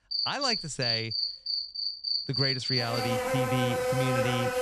I like to say. The greatest reality TV community